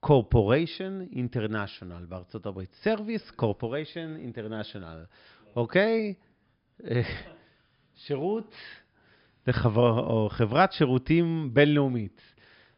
Corporation International? בארצות הברית, Service Corporation International, אוקיי? Okay? שירות. לחבר... או חברת שירותים בינלאומית.